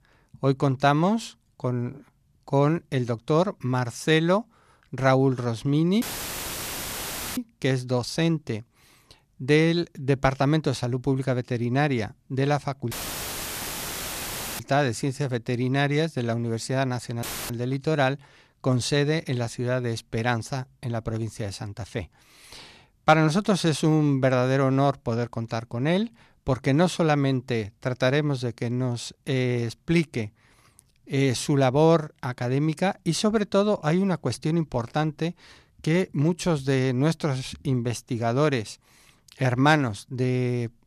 Hoy contamos con, con el doctor Marcelo Raúl Rosmini, que es docente del Departamento de Salud Pública Veterinaria de la Facultad de Ciencias Veterinarias de la Universidad Nacional del Litoral, con sede en la ciudad de Esperanza, en la provincia de Santa Fe. Para nosotros es un verdadero honor poder contar con él, porque no solamente trataremos de que nos eh, explique eh, su labor académica, y sobre todo hay una cuestión importante que muchos de nuestros investigadores, hermanos de